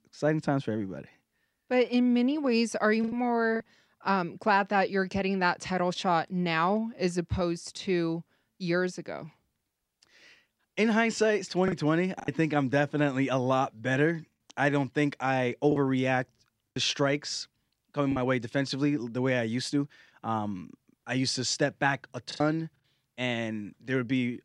times for everybody. But in many ways, are you more? Um, glad that you're getting that title shot now as opposed to years ago. In hindsight, it's 2020. I think I'm definitely a lot better. I don't think I overreact to strikes coming my way defensively the way I used to. Um, I used to step back a ton, and there would be